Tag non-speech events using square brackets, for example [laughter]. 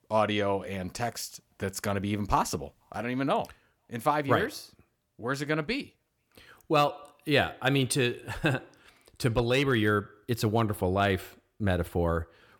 audio and text, that's going to be even possible. I don't even know. In five years. Right. Where's it going to be? Well, yeah, I mean to [laughs] to belabor your "It's a Wonderful Life" metaphor.